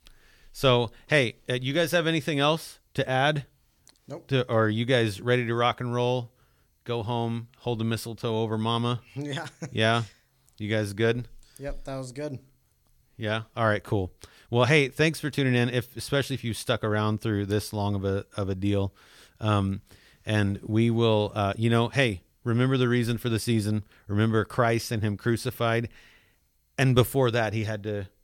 So hey, you guys have anything else to add? Nope. To, or are you guys ready to rock and roll? Go home, hold a mistletoe over, mama. Yeah. Yeah. You guys good? Yep, that was good. Yeah. All right. Cool. Well, hey, thanks for tuning in. If especially if you stuck around through this long of a of a deal, um, and we will, uh, you know, hey remember the reason for the season remember christ and him crucified and before that he had to